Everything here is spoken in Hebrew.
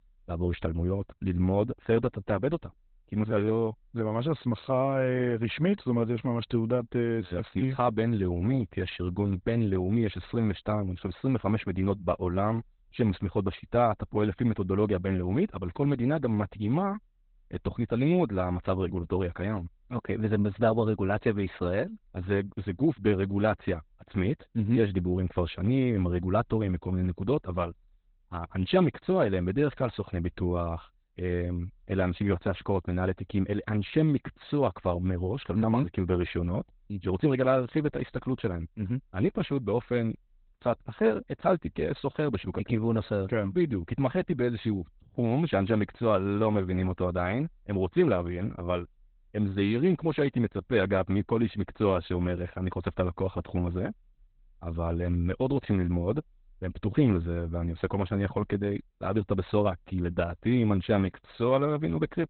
לעבור השתלמויות, ללמוד, פרד אתה תאבד אותה. כאילו זה, לא... זה ממש הסמכה רשמית, זאת אומרת יש ממש תעודת... זה הסמכה בינלאומית, יש ארגון בינלאומי, יש 22, אני חושב, 25 מדינות בעולם שמסמיכות בשיטה, אתה פועל לפי מתודולוגיה בינלאומית, אבל כל מדינה גם מתאימה את תוכנית הלימוד למצב הרגולטורי הקיים. אוקיי, okay, וזה מסדר ברגולציה בישראל? אז זה, זה גוף ברגולציה עצמית, יש דיבורים כבר שנים עם הרגולטורים וכל מיני נקודות, אבל אנשי המקצוע האלה הם בדרך כלל סוכני ביטוח, אלה אנשים יועצי השקעות, מנהלי תיקים, אלה אנשי מקצוע כבר מראש, חלקם mm-hmm. מחזיקים בראשונות, שרוצים רגע להרחיב את ההסתכלות שלהם. Mm-hmm. אני פשוט באופן קצת אחר התחלתי כסוחר בשוק התיק. כיוון הסרט. כן, בדיוק. התמחיתי באיזשהו תחום שאנשי המקצוע לא מבינים אותו עדיין, הם רוצים להבין, אבל הם זהירים כמו שהייתי מצפה, אגב, מכל איש מקצוע שאומר איך אני חושף את הלקוח לתחום הזה, אבל הם מאוד רוצים ללמוד. והם פתוחים לזה, ואני עושה כל מה שאני יכול כדי להעביר את הבשורה, כי לדעתי, אם אנשי המקצוע לא מבינו